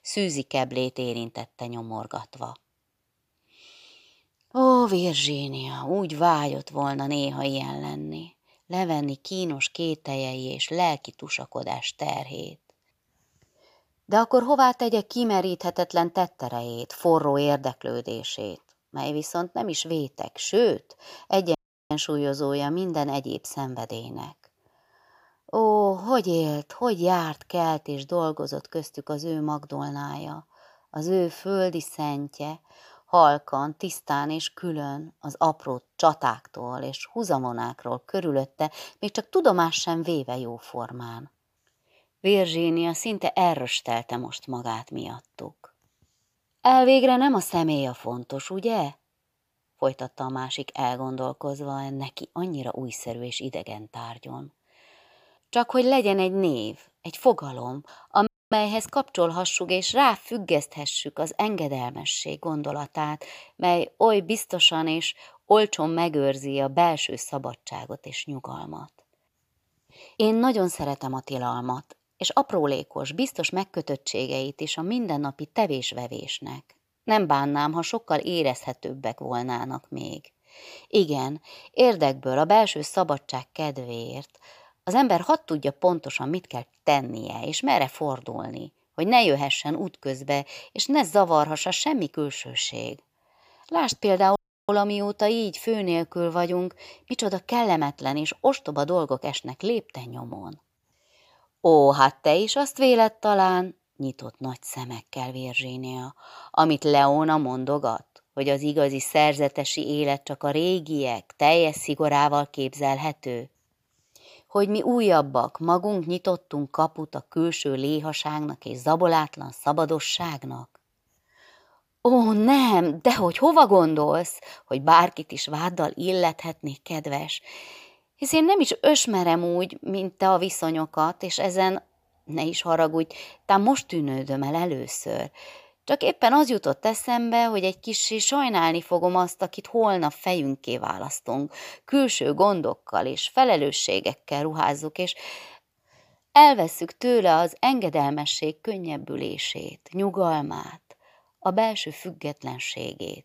szűzi keblét érintette nyomorgatva. Ó, Virginia, úgy vágyott volna néha ilyen lenni, levenni kínos kételjei és lelki tusakodás terhét. De akkor hová tegye kimeríthetetlen tetterejét, forró érdeklődését, mely viszont nem is vétek, sőt, egyensúlyozója minden egyéb szenvedének. Ó, hogy élt, hogy járt, kelt és dolgozott köztük az ő magdolnája, az ő földi szentje, Halkan, tisztán és külön az apró csatáktól és huzamonákról körülötte, még csak tudomás sem véve jó formán. Virzsénia szinte erröstelte most magát miattuk. – Elvégre nem a személy a fontos, ugye? – folytatta a másik elgondolkozva neki annyira újszerű és idegen tárgyon. – Csak hogy legyen egy név! egy fogalom, amelyhez kapcsolhassuk és ráfüggeszthessük az engedelmesség gondolatát, mely oly biztosan és olcsón megőrzi a belső szabadságot és nyugalmat. Én nagyon szeretem a tilalmat, és aprólékos, biztos megkötöttségeit is a mindennapi tevésvevésnek. Nem bánnám, ha sokkal érezhetőbbek volnának még. Igen, érdekből a belső szabadság kedvéért, az ember hat tudja pontosan, mit kell tennie, és merre fordulni, hogy ne jöhessen útközbe, és ne zavarhassa semmi külsőség. Lásd például, amióta így főnélkül vagyunk, micsoda kellemetlen és ostoba dolgok esnek lépte nyomon. Ó, hát te is azt véled talán, nyitott nagy szemekkel Virzsénia, amit Leona mondogat, hogy az igazi szerzetesi élet csak a régiek teljes szigorával képzelhető hogy mi újabbak magunk nyitottunk kaput a külső léhaságnak és zabolátlan szabadosságnak? Ó, nem, de hogy hova gondolsz, hogy bárkit is váddal illethetnék, kedves? Hisz én nem is ösmerem úgy, mint te a viszonyokat, és ezen ne is haragudj, tehát most tűnődöm el először. Csak éppen az jutott eszembe, hogy egy kicsi sajnálni fogom azt, akit holnap fejünké választunk, külső gondokkal és felelősségekkel ruházzuk, és elveszük tőle az engedelmesség könnyebbülését, nyugalmát, a belső